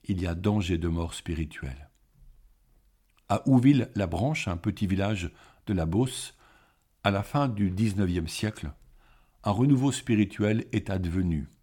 il y a danger de mort spirituelle. À Ouville-la-Branche, un petit village de la Beauce, à la fin du XIXe siècle, un renouveau spirituel est advenu.